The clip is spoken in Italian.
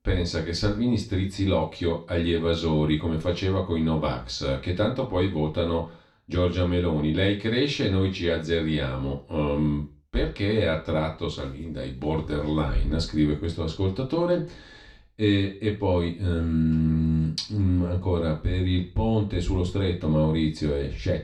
pensa che Salvini strizzi l'occhio agli evasori come faceva con i Novax che tanto poi votano Giorgia Meloni lei cresce e noi ci azzeriamo um, perché ha tratto Salvini dai borderline scrive questo ascoltatore e, e poi um, ancora per il ponte sullo stretto Maurizio è